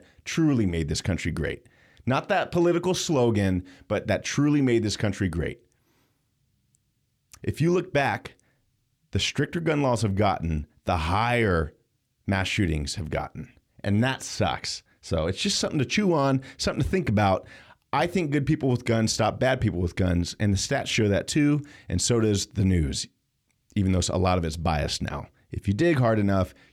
truly made this country great. Not that political slogan, but that truly made this country great. If you look back, the stricter gun laws have gotten, the higher mass shootings have gotten. And that sucks. So it's just something to chew on, something to think about. I think good people with guns stop bad people with guns, and the stats show that too, and so does the news, even though a lot of it's biased now. If you dig hard enough,